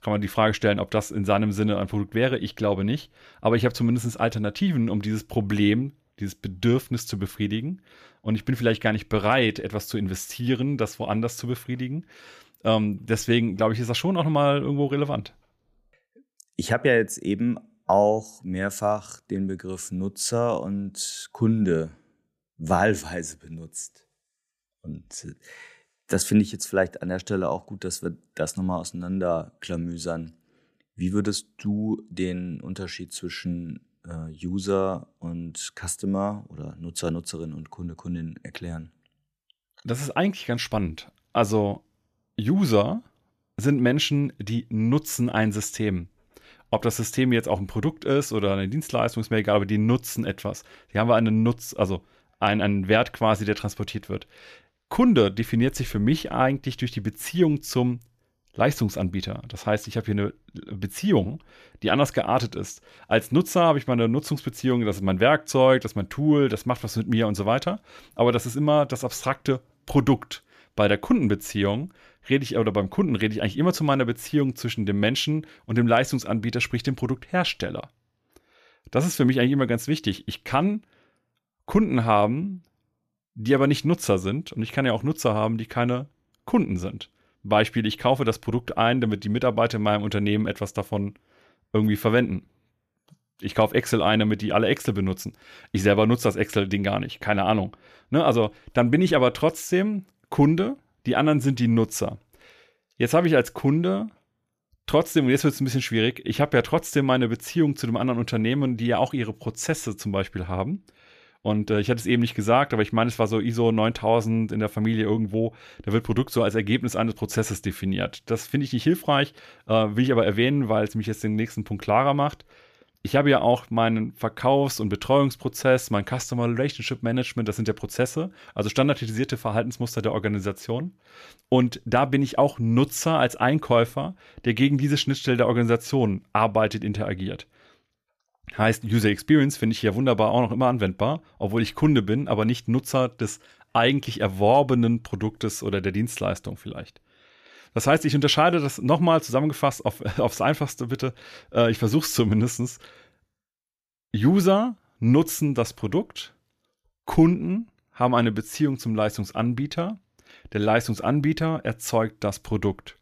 Kann man die Frage stellen, ob das in seinem Sinne ein Produkt wäre? Ich glaube nicht. Aber ich habe zumindest Alternativen, um dieses Problem, dieses Bedürfnis zu befriedigen. Und ich bin vielleicht gar nicht bereit, etwas zu investieren, das woanders zu befriedigen. Ähm, deswegen glaube ich, ist das schon auch mal irgendwo relevant. Ich habe ja jetzt eben auch mehrfach den Begriff Nutzer und Kunde. Wahlweise benutzt. Und das finde ich jetzt vielleicht an der Stelle auch gut, dass wir das nochmal auseinanderklamüsern. Wie würdest du den Unterschied zwischen User und Customer oder Nutzer, Nutzerin und Kunde, Kundin erklären? Das ist eigentlich ganz spannend. Also, User sind Menschen, die nutzen ein System. Ob das System jetzt auch ein Produkt ist oder eine egal, aber die nutzen etwas. Die haben eine Nutz, also. Ein Wert quasi, der transportiert wird. Kunde definiert sich für mich eigentlich durch die Beziehung zum Leistungsanbieter. Das heißt, ich habe hier eine Beziehung, die anders geartet ist. Als Nutzer habe ich meine Nutzungsbeziehung, das ist mein Werkzeug, das ist mein Tool, das macht was mit mir und so weiter. Aber das ist immer das abstrakte Produkt. Bei der Kundenbeziehung rede ich oder beim Kunden rede ich eigentlich immer zu meiner Beziehung zwischen dem Menschen und dem Leistungsanbieter, sprich dem Produkthersteller. Das ist für mich eigentlich immer ganz wichtig. Ich kann Kunden haben, die aber nicht Nutzer sind. Und ich kann ja auch Nutzer haben, die keine Kunden sind. Beispiel, ich kaufe das Produkt ein, damit die Mitarbeiter in meinem Unternehmen etwas davon irgendwie verwenden. Ich kaufe Excel ein, damit die alle Excel benutzen. Ich selber nutze das Excel-Ding gar nicht, keine Ahnung. Ne? Also dann bin ich aber trotzdem Kunde, die anderen sind die Nutzer. Jetzt habe ich als Kunde trotzdem, und jetzt wird es ein bisschen schwierig, ich habe ja trotzdem meine Beziehung zu dem anderen Unternehmen, die ja auch ihre Prozesse zum Beispiel haben. Und ich hatte es eben nicht gesagt, aber ich meine, es war so ISO 9000 in der Familie irgendwo. Da wird Produkt so als Ergebnis eines Prozesses definiert. Das finde ich nicht hilfreich, will ich aber erwähnen, weil es mich jetzt den nächsten Punkt klarer macht. Ich habe ja auch meinen Verkaufs- und Betreuungsprozess, mein Customer Relationship Management, das sind ja Prozesse, also standardisierte Verhaltensmuster der Organisation. Und da bin ich auch Nutzer als Einkäufer, der gegen diese Schnittstelle der Organisation arbeitet, interagiert. Heißt User Experience, finde ich ja wunderbar auch noch immer anwendbar, obwohl ich Kunde bin, aber nicht Nutzer des eigentlich erworbenen Produktes oder der Dienstleistung vielleicht. Das heißt, ich unterscheide das nochmal zusammengefasst auf, aufs Einfachste, bitte. Äh, ich versuche es zumindest. User nutzen das Produkt, Kunden haben eine Beziehung zum Leistungsanbieter. Der Leistungsanbieter erzeugt das Produkt.